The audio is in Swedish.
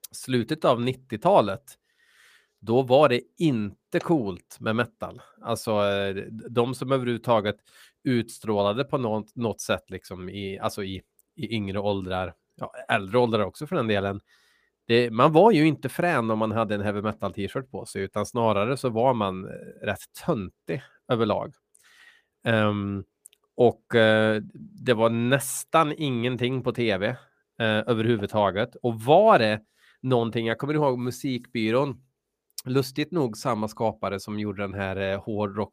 Slutet av 90-talet, då var det inte coolt med metal, alltså de som överhuvudtaget utstrålade på något, något sätt, liksom i, alltså i, i yngre åldrar, Ja, äldre åldrar också för den delen. Det, man var ju inte frän om man hade en heavy metal-t-shirt på sig, utan snarare så var man rätt töntig överlag. Um, och uh, det var nästan ingenting på tv uh, överhuvudtaget. Och var det någonting, jag kommer ihåg musikbyrån, lustigt nog samma skapare som gjorde den här uh,